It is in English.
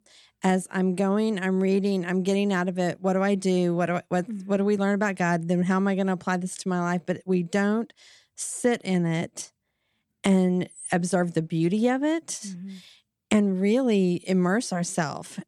as i'm going i'm reading i'm getting out of it what do i do, what, do I, what what do we learn about god then how am i going to apply this to my life but we don't sit in it and observe the beauty of it mm-hmm. and really immerse ourselves